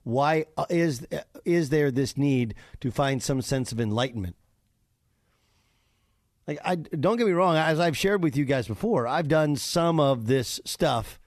Why is is there this need to find some sense of enlightenment? Like, I don't get me wrong. As I've shared with you guys before, I've done some of this stuff,